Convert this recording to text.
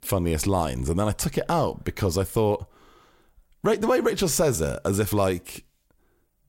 funniest lines. And then I took it out because I thought, right, the way Rachel says it, as if like,